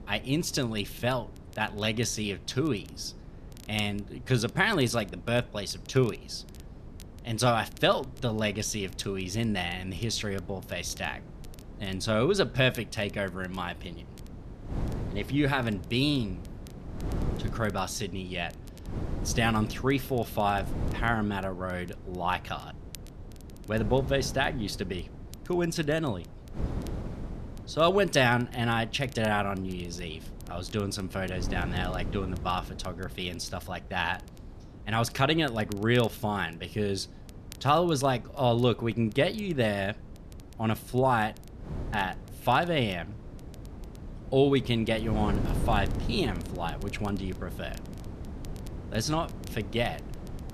i instantly felt that legacy of tui's. and because apparently it's like the birthplace of tui's. and so i felt the legacy of tui's in there and the history of bullface stag. And so it was a perfect takeover, in my opinion. And if you haven't been to Crowbar Sydney yet, it's down on 345 Parramatta Road, Leichhardt, where the Bald Face Stag used to be, coincidentally. So I went down and I checked it out on New Year's Eve. I was doing some photos down there, like doing the bar photography and stuff like that. And I was cutting it like real fine because Tyler was like, oh, look, we can get you there on a flight at 5am, or we can get you on a 5pm flight, which one do you prefer? Let's not forget